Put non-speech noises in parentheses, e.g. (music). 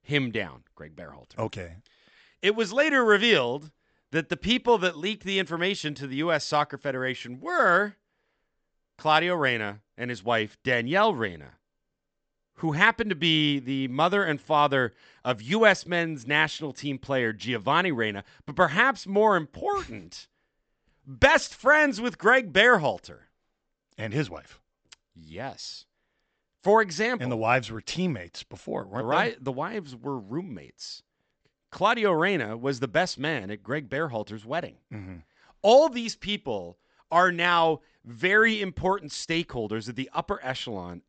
Him down, Greg Berhalter. Okay. It was later revealed that the people that leaked the information to the U.S. Soccer Federation were Claudio Reyna and his wife Danielle Reyna, who happened to be the mother and father of U.S. men's national team player Giovanni Reyna, but perhaps more important, (laughs) best friends with Greg Bearhalter. And his wife. Yes. For example, and the wives were teammates before, right? The the wives were roommates. Claudio Reyna was the best man at Greg Bearhalter's wedding. Mm -hmm. All these people are now very important stakeholders at the upper echelon